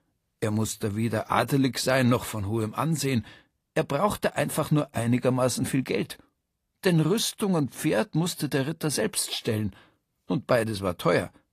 Er musste weder adelig sein noch von hohem Ansehen. Er brauchte einfach nur einigermaßen viel Geld. Denn Rüstung und Pferd musste der Ritter selbst stellen und beides war teuer.